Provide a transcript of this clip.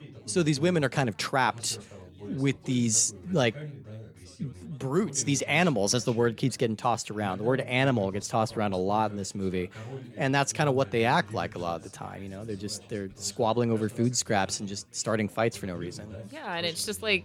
So these women are kind of trapped with these like brutes, these animals, as the word keeps getting tossed around. The word animal gets tossed around a lot in this movie. And that's kind of what they act like a lot of the time, you know? They're just they're squabbling over food scraps and just starting fights for no reason. Yeah. And it's just